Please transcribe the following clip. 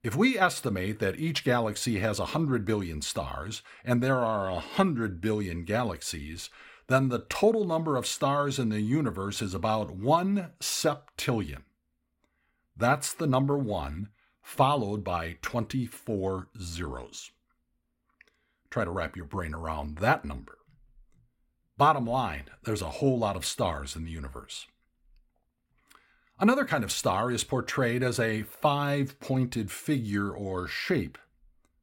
If we estimate that each galaxy has hundred billion stars and there are a hundred billion galaxies, then the total number of stars in the universe is about one septillion. That's the number one, followed by 24 zeros. Try to wrap your brain around that number. Bottom line, there's a whole lot of stars in the universe. Another kind of star is portrayed as a five pointed figure or shape.